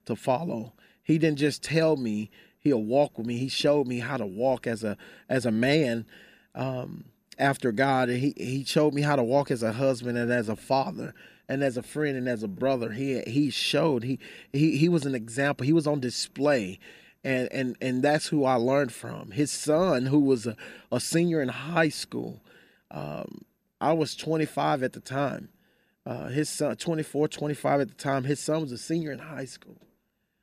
to follow. He didn't just tell me he'll walk with me. He showed me how to walk as a as a man. Um, after God, and he, he showed me how to walk as a husband and as a father and as a friend and as a brother. He he showed he he, he was an example, he was on display, and, and and that's who I learned from. His son, who was a, a senior in high school, um, I was 25 at the time. Uh, his son, 24, 25 at the time, his son was a senior in high school.